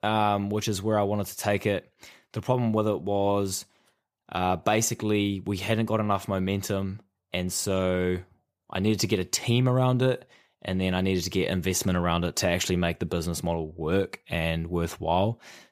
um, which is where I wanted to take it, the problem with it was uh, basically we hadn't got enough momentum. And so, I needed to get a team around it and then i needed to get investment around it to actually make the business model work and worthwhile